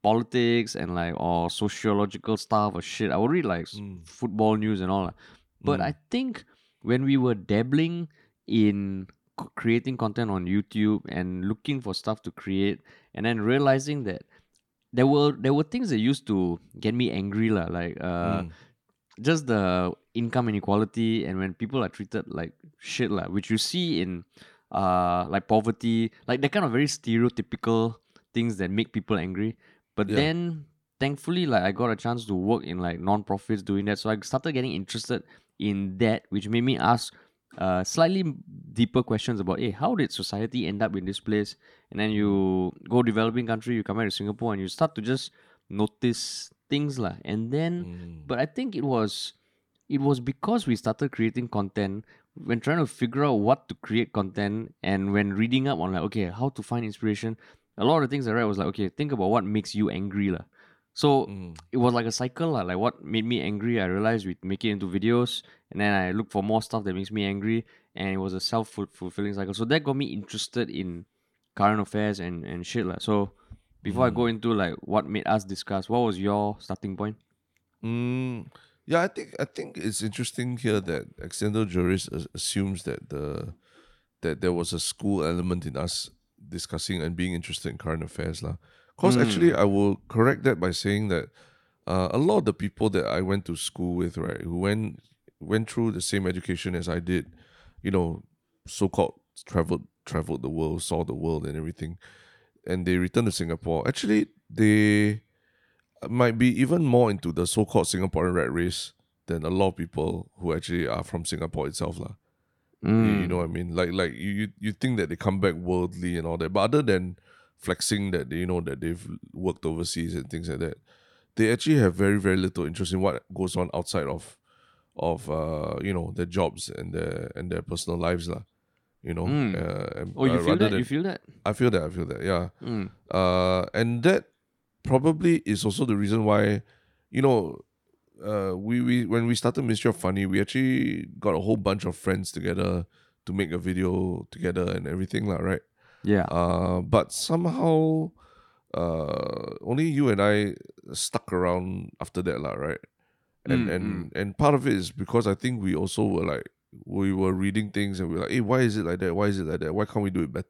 politics and like or sociological stuff or shit i would read like mm. football news and all but mm. i think when we were dabbling in c- creating content on youtube and looking for stuff to create and then realizing that there were there were things that used to get me angry like uh mm just the income inequality and when people are treated like shit, like, which you see in, uh, like, poverty. Like, they kind of very stereotypical things that make people angry. But yeah. then, thankfully, like, I got a chance to work in, like, non-profits doing that. So I started getting interested in that, which made me ask uh, slightly deeper questions about, hey, how did society end up in this place? And then you go developing country, you come here to Singapore, and you start to just notice... Things la. and then, mm. but I think it was, it was because we started creating content when trying to figure out what to create content, and when reading up on like okay how to find inspiration, a lot of the things I read was like okay think about what makes you angry la. so mm. it was like a cycle la, like what made me angry I realized we make it into videos and then I look for more stuff that makes me angry and it was a self fulfilling cycle so that got me interested in current affairs and, and shit lah so. Before mm. I go into like what made us discuss, what was your starting point? Mm. Yeah, I think I think it's interesting here that Extended Jurist uh, assumes that the that there was a school element in us discussing and being interested in current affairs, Because mm. actually, I will correct that by saying that uh, a lot of the people that I went to school with, right, who went went through the same education as I did, you know, so called traveled traveled the world, saw the world, and everything. And they return to Singapore, actually they might be even more into the so-called Singaporean rat race than a lot of people who actually are from Singapore itself. Mm. You, you know what I mean? Like like you you think that they come back worldly and all that. But other than flexing that you know, that they've worked overseas and things like that, they actually have very, very little interest in what goes on outside of of uh, you know their jobs and their and their personal lives lah. You know, mm. uh, oh, you uh, feel that. Than, you feel that. I feel that. I feel that. Yeah. Mm. Uh, and that probably is also the reason why, you know, uh, we, we when we started mystery of funny, we actually got a whole bunch of friends together to make a video together and everything, like right? Yeah. Uh, but somehow, uh, only you and I stuck around after that, like, right? And mm-hmm. and and part of it is because I think we also were like. We were reading things and we were like, hey, why is it like that? Why is it like that? Why can't we do it